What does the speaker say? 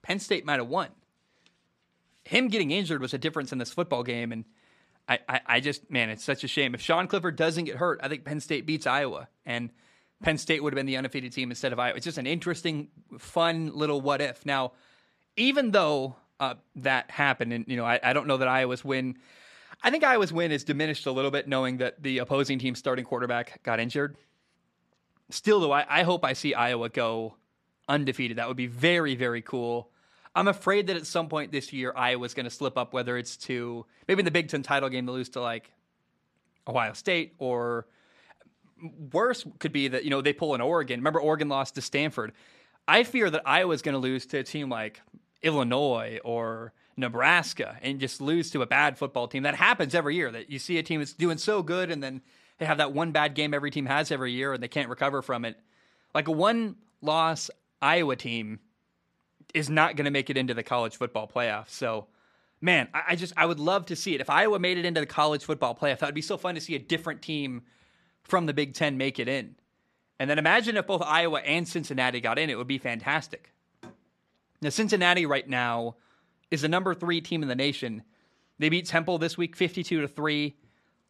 Penn State might have won. Him getting injured was a difference in this football game and I, I just man, it's such a shame. If Sean Clifford doesn't get hurt, I think Penn State beats Iowa, and Penn State would have been the undefeated team instead of Iowa. It's just an interesting, fun little what if. Now, even though uh, that happened, and you know, I, I don't know that Iowa's win. I think Iowa's win is diminished a little bit, knowing that the opposing team's starting quarterback got injured. Still, though, I, I hope I see Iowa go undefeated. That would be very, very cool. I'm afraid that at some point this year, Iowa's going to slip up, whether it's to maybe in the Big Ten title game to lose to like Ohio State or worse could be that, you know, they pull in Oregon. Remember, Oregon lost to Stanford. I fear that Iowa's going to lose to a team like Illinois or Nebraska and just lose to a bad football team. That happens every year that you see a team that's doing so good and then they have that one bad game every team has every year and they can't recover from it. Like a one loss Iowa team is not going to make it into the college football playoffs. So, man, I just, I would love to see it. If Iowa made it into the college football playoff, that would be so fun to see a different team from the Big Ten make it in. And then imagine if both Iowa and Cincinnati got in. It would be fantastic. Now, Cincinnati right now is the number three team in the nation. They beat Temple this week 52 to three.